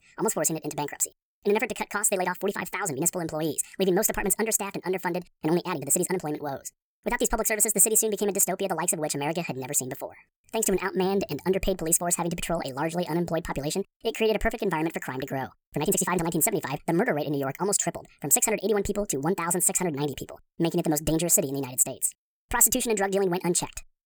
almost forcing it into bankruptcy. In an effort to cut costs, they laid off 45,000 municipal employees, leaving most departments understaffed and underfunded, and only adding to the city's unemployment woes. Without these public services, the city soon became a dystopia the likes of which America had never seen before. Thanks to an outmanned and underpaid police force having to patrol a largely unemployed population, it created a perfect environment for crime to grow. From 1965 until 1975, the murder rate in New York almost tripled, from 681 people to 1,690 people. Making it the most dangerous city in the United States, prostitution and drug dealing went unchecked.